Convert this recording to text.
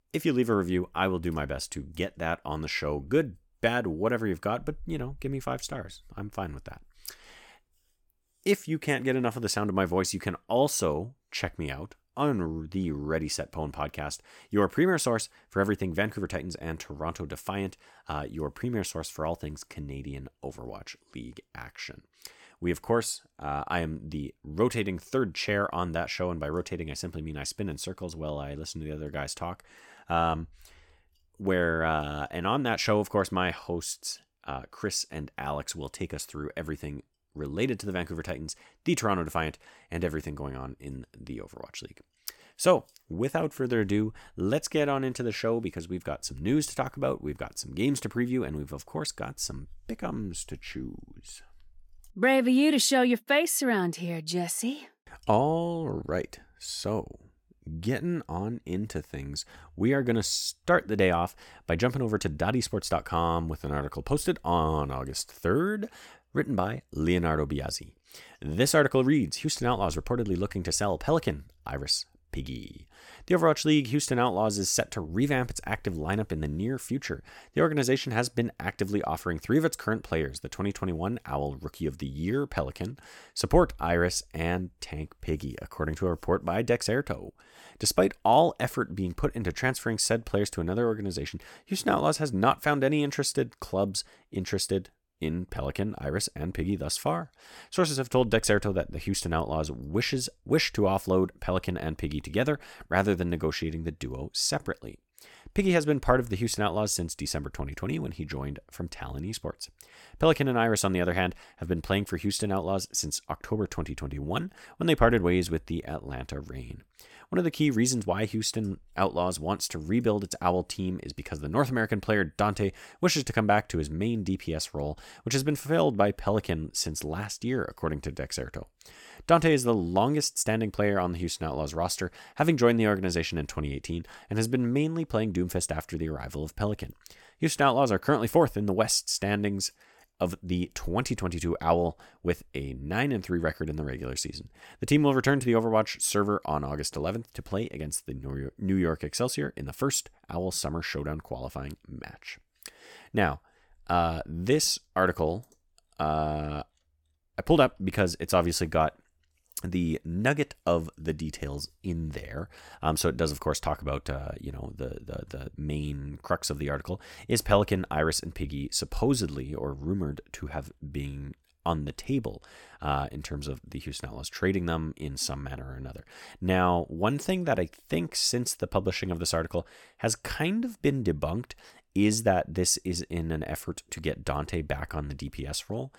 If you leave a review, I will do my best to get that on the show. Good, bad, whatever you've got, but you know, give me five stars. I'm fine with that. If you can't get enough of the sound of my voice, you can also check me out on the Ready Set Pwn podcast. Your premier source for everything Vancouver Titans and Toronto Defiant. Uh, your premier source for all things Canadian Overwatch League action. We, of course, uh, I am the rotating third chair on that show, and by rotating, I simply mean I spin in circles while I listen to the other guys talk. Um, where uh, and on that show, of course, my hosts uh, Chris and Alex will take us through everything. Related to the Vancouver Titans, the Toronto Defiant, and everything going on in the Overwatch League. So, without further ado, let's get on into the show because we've got some news to talk about, we've got some games to preview, and we've of course got some pickums to choose. Brave of you to show your face around here, Jesse. All right, so getting on into things, we are going to start the day off by jumping over to DottySports.com with an article posted on August third written by Leonardo Biazzi. This article reads Houston Outlaws reportedly looking to sell Pelican, Iris, Piggy. The Overwatch League Houston Outlaws is set to revamp its active lineup in the near future. The organization has been actively offering three of its current players, the 2021 Owl Rookie of the Year Pelican, Support Iris and Tank Piggy, according to a report by Dexerto. Despite all effort being put into transferring said players to another organization, Houston Outlaws has not found any interested clubs interested in Pelican, Iris and Piggy thus far. Sources have told Dexerto that the Houston Outlaws wishes wish to offload Pelican and Piggy together rather than negotiating the duo separately. Piggy has been part of the Houston Outlaws since December 2020 when he joined from Talon Esports. Pelican and Iris on the other hand have been playing for Houston Outlaws since October 2021 when they parted ways with the Atlanta Reign. One of the key reasons why Houston Outlaws wants to rebuild its OWL team is because the North American player Dante wishes to come back to his main DPS role, which has been fulfilled by Pelican since last year according to Dexerto dante is the longest-standing player on the houston outlaws roster, having joined the organization in 2018 and has been mainly playing doomfist after the arrival of pelican. houston outlaws are currently fourth in the west standings of the 2022 owl with a 9-3 record in the regular season. the team will return to the overwatch server on august 11th to play against the new york excelsior in the first owl summer showdown qualifying match. now, uh, this article, uh, i pulled up because it's obviously got the nugget of the details in there, um, so it does of course talk about uh, you know the, the the main crux of the article is Pelican, Iris, and Piggy supposedly or rumored to have been on the table uh, in terms of the Houston Outlaws trading them in some manner or another. Now, one thing that I think since the publishing of this article has kind of been debunked. Is that this is in an effort to get Dante back on the DPS role?